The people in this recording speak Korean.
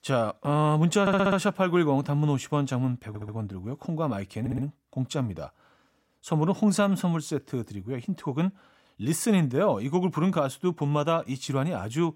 자 어~ 문자 샵 (8910) 단문 (50원) 장문 (100원) 들고요 콩과 마이크에는 공짜입니다 선물은 홍삼 선물세트 드리고요 힌트 곡은 리슨인데요 이 곡을 부른 가수도 봄마다 이 질환이 아주